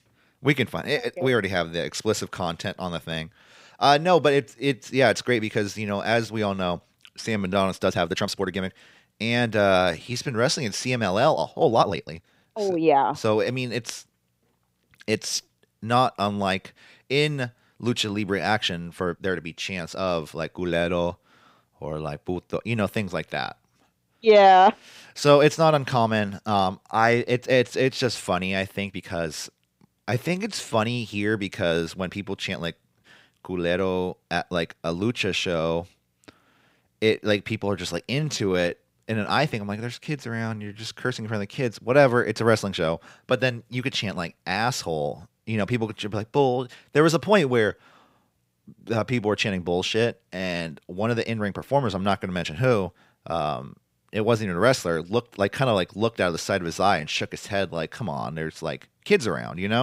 We can find it, it. We already have the explicit content on the thing. Uh, no, but it's it's yeah, it's great because you know as we all know, Sam Adonis does have the Trump supporter gimmick, and uh, he's been wrestling in CMLL a whole lot lately oh yeah so i mean it's it's not unlike in lucha libre action for there to be chance of like culero or like puto, you know things like that yeah so it's not uncommon um i it, it's it's just funny i think because i think it's funny here because when people chant like culero at like a lucha show it like people are just like into it and then I think I'm like, there's kids around. You're just cursing in front of the kids. Whatever. It's a wrestling show. But then you could chant like asshole. You know, people could be like bull. There was a point where uh, people were chanting bullshit, and one of the in-ring performers, I'm not going to mention who, um, it wasn't even a wrestler, looked like kind of like looked out of the side of his eye and shook his head like, come on, there's like kids around, you